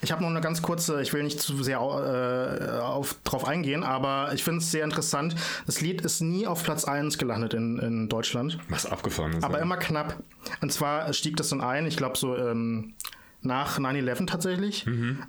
ich habe noch eine ganz kurze, ich will nicht zu sehr äh, auf, drauf eingehen, aber ich finde es sehr interessant. Das Lied ist nie auf Platz 1 gelandet in, in Deutschland. Was abgefahren ist. Aber ja. immer knapp. Und zwar stieg das dann ein, ich glaube so. Ähm, nach 9-11 tatsächlich.